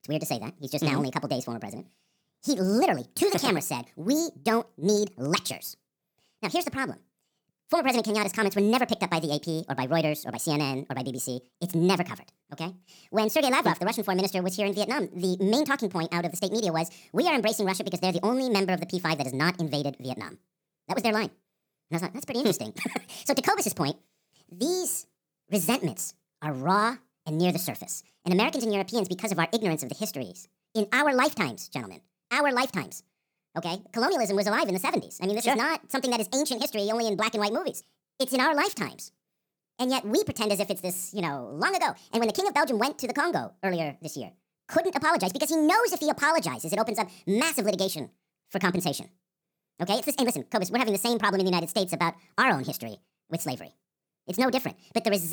it's weird to say that, he's just now mm-hmm. only a couple days former president, he literally to the camera said, We don't need lectures. Now, here's the problem former President Kenyatta's comments were never picked up by the AP or by Reuters or by CNN or by BBC. It's never covered, okay? When Sergei Lavrov, the Russian foreign minister, was here in Vietnam, the main talking point out of the state media was We are embracing Russia because they're the only member of the P5 that has not invaded Vietnam. That was their line. And I was like, That's pretty interesting. Hmm. so, to Kobas's point, these resentments are raw and near the surface. And Americans and Europeans, because of our ignorance of the histories, in our lifetimes gentlemen our lifetimes okay colonialism was alive in the 70s i mean this sure. is not something that is ancient history only in black and white movies it's in our lifetimes and yet we pretend as if it's this you know long ago and when the king of belgium went to the congo earlier this year couldn't apologize because he knows if he apologizes it opens up massive litigation for compensation Okay, it's this and listen, Cobus, we're having the same problem in the United States about our own history with slavery. It's no different. But the